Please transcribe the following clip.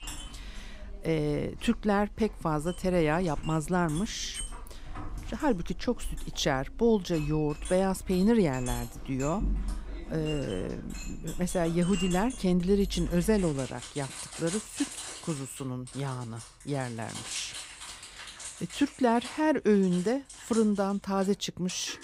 Ee, Türkler pek fazla tereyağı yapmazlarmış. Halbuki çok süt içer, bolca yoğurt, beyaz peynir yerlerdi diyor. Ee, mesela Yahudiler kendileri için özel olarak yaptıkları süt kuzusunun yağını. ...yerlermiş. Türkler her öğünde... ...fırından taze çıkmış...